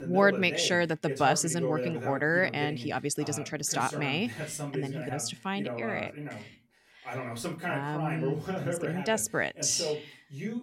Ward makes sure that the bus is in working order and he obviously doesn't try to stop May. And then he goes to find Eric. Um, and he's getting desperate.